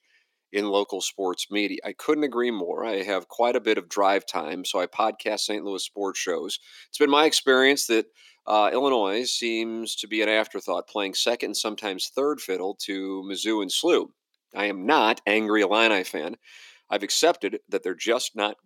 In local sports media, I couldn't agree more. I have quite a bit of drive time, so I podcast St. Louis sports shows. It's been my experience that uh, Illinois seems to be an afterthought, playing second and sometimes third fiddle to Mizzou and Slu. I am not angry Illini fan. I've accepted that they're just not